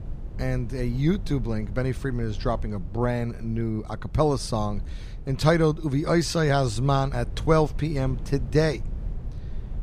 and a youtube link benny friedman is dropping a brand new a cappella song entitled uvi isai Hazman at 12 p.m today